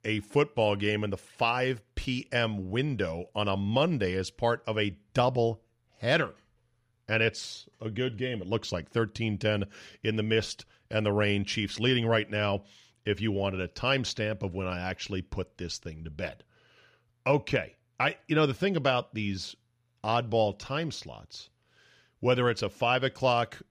a football game in the 5 p m window on a monday as part of a double header and it's a good game it looks like 13-10 in the mist and the rain chiefs leading right now if you wanted a timestamp of when i actually put this thing to bed okay i you know the thing about these Oddball time slots, whether it's a five o'clock